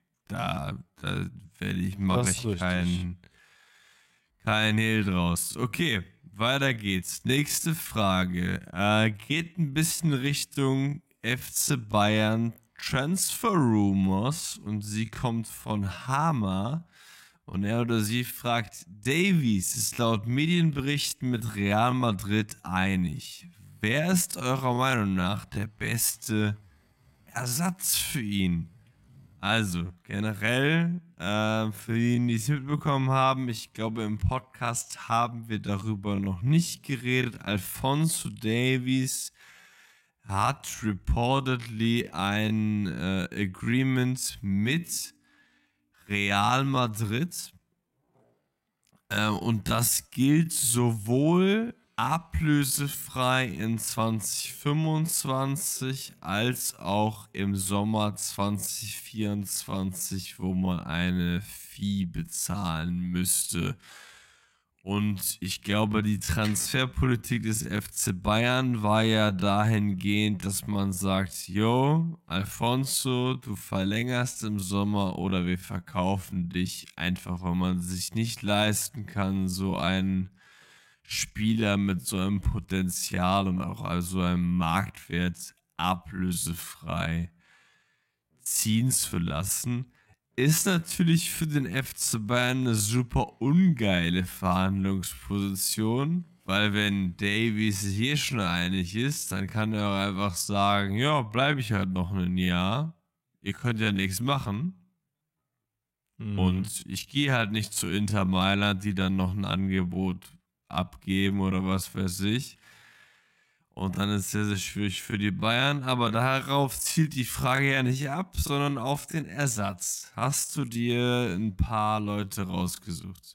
Da, da werde ich, mache ich kein keinen Hehl draus. Okay, weiter geht's. Nächste Frage. Äh, geht ein bisschen Richtung FC Bayern Transfer Rumors und sie kommt von Hama. Und er oder sie fragt: Davies ist laut Medienberichten mit Real Madrid einig. Wer ist eurer Meinung nach der beste Ersatz für ihn? Also, generell, äh, für ihn, die, die es mitbekommen haben, ich glaube, im Podcast haben wir darüber noch nicht geredet. Alfonso Davies hat reportedly ein äh, Agreement mit Real Madrid und das gilt sowohl ablösefrei in 2025 als auch im Sommer 2024, wo man eine Fee bezahlen müsste. Und ich glaube, die Transferpolitik des FC Bayern war ja dahingehend, dass man sagt, yo, Alfonso, du verlängerst im Sommer oder wir verkaufen dich einfach, wenn man sich nicht leisten kann, so einen Spieler mit so einem Potenzial und auch so also einem Marktwert ablösefrei ziehen zu lassen, ist natürlich für den FC Bayern eine super ungeile Verhandlungsposition, weil wenn Davies sich hier schon einig ist, dann kann er auch einfach sagen, ja, bleibe ich halt noch ein Jahr." Ihr könnt ja nichts machen und mhm. ich gehe halt nicht zu Inter Mailand, die dann noch ein Angebot abgeben oder was weiß ich. Und dann ist sehr schwierig für die Bayern, aber darauf zielt die Frage ja nicht ab, sondern auf den Ersatz. Hast du dir ein paar Leute rausgesucht?